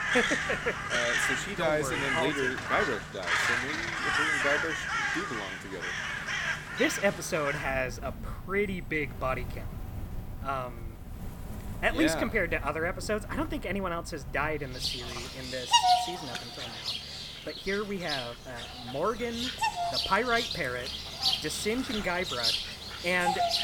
so she dies, worry. and then I'll later Guybrush you. dies. So maybe her and Guybrush do belong together. This episode has a pretty big body count. Um,. At yeah. least compared to other episodes, I don't think anyone else has died in the series in this season up until now. But here we have uh, Morgan, the Pyrite Parrot, DeSinge and Guybrush, and